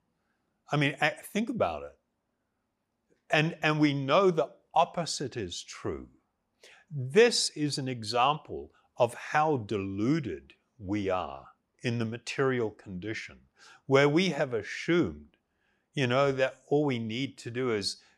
i mean think about it and, and we know the opposite is true this is an example of how deluded we are in the material condition where we have assumed you know that all we need to do is